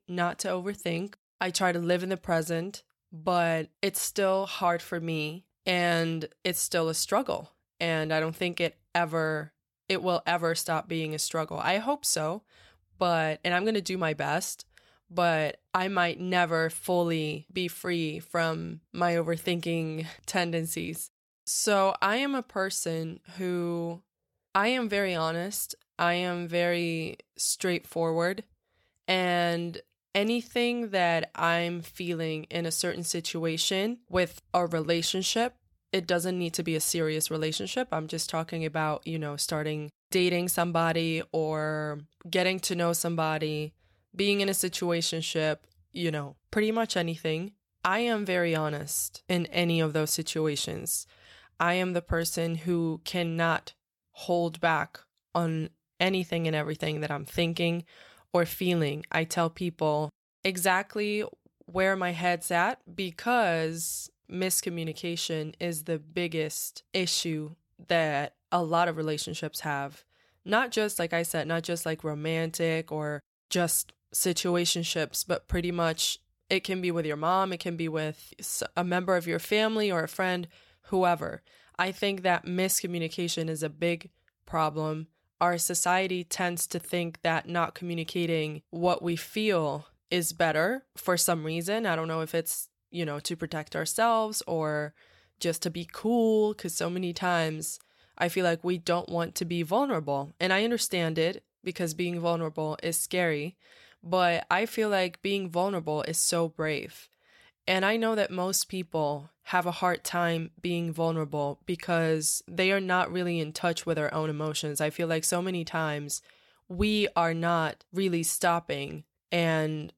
not to overthink. I try to live in the present, but it's still hard for me and it's still a struggle. And I don't think it ever it will ever stop being a struggle. I hope so, but and I'm going to do my best, but I might never fully be free from my overthinking tendencies. So, I am a person who I am very honest I am very straightforward. And anything that I'm feeling in a certain situation with a relationship, it doesn't need to be a serious relationship. I'm just talking about, you know, starting dating somebody or getting to know somebody, being in a situationship, you know, pretty much anything. I am very honest in any of those situations. I am the person who cannot hold back on anything anything and everything that i'm thinking or feeling i tell people exactly where my head's at because miscommunication is the biggest issue that a lot of relationships have not just like i said not just like romantic or just situationships but pretty much it can be with your mom it can be with a member of your family or a friend whoever i think that miscommunication is a big problem our society tends to think that not communicating what we feel is better for some reason. I don't know if it's, you know, to protect ourselves or just to be cool. Cause so many times I feel like we don't want to be vulnerable. And I understand it because being vulnerable is scary, but I feel like being vulnerable is so brave. And I know that most people have a hard time being vulnerable because they are not really in touch with our own emotions. I feel like so many times we are not really stopping and